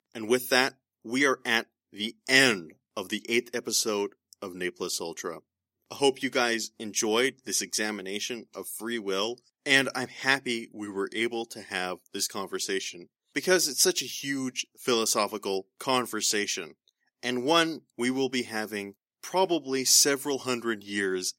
And with that, we are at the end of the eighth episode of Naples Ultra. I hope you guys enjoyed this examination of free will, and I'm happy we were able to have this conversation, because it's such a huge philosophical conversation, and one we will be having probably several hundred years